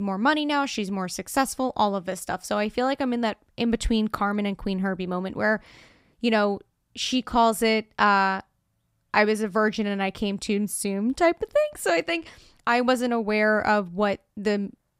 more money now. She's more successful, all of this stuff. So I feel like I'm in that in between Carmen and Queen Herbie moment where, you know, she calls it, uh I was a virgin and I came to consume type of thing. So I think I wasn't aware of what the